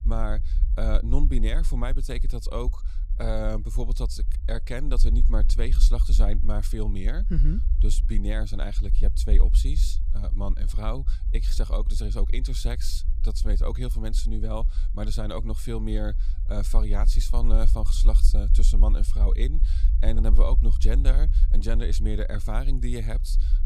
Maar uh, non-binair, voor mij betekent dat ook uh, bijvoorbeeld dat ik erken dat er niet maar twee geslachten zijn, maar veel meer. Mm-hmm. Dus binair zijn eigenlijk: je hebt twee opties, uh, man en vrouw. Ik zeg ook: dus er is ook intersex. Dat weten ook heel veel mensen nu wel. Maar er zijn ook nog veel meer uh, variaties van, uh, van geslacht uh, tussen man en vrouw in. En dan hebben we ook nog gender. En gender is meer de ervaring die je hebt.